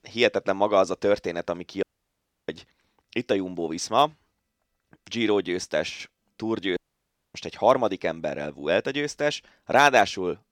hihetetlen maga az a történet, ami kialakult, hogy itt a Jumbo Viszma, Giro győztes, Tour győztes, most egy harmadik emberrel Vuelta győztes, ráadásul